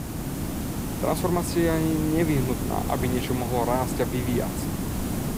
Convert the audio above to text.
Transformácia je ani nevyhnutná, aby niečo mohlo rásť a vyvíjať sa.